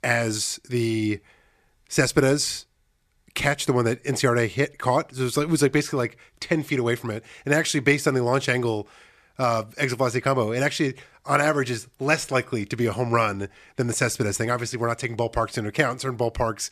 as the Cespedes catch the one that NCRA hit, caught. So it, was like, it was like basically like 10 feet away from it. And actually, based on the launch angle... Uh, exit Blasey combo. It actually, on average, is less likely to be a home run than the Cespedes thing. Obviously, we're not taking ballparks into account. Certain ballparks